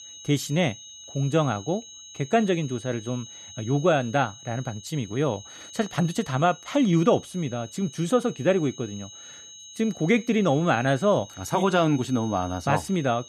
대신에 공정하고 객관적인 조사를 좀 요구한다 라는 방침이고요. 사실 반도체 담합할 이유도 없습니다. 지금 줄 서서 기다리고 있거든요. 지금 고객들이 너무 많아서. 아, 사고자 하 곳이 너무 많아서. 맞습니다.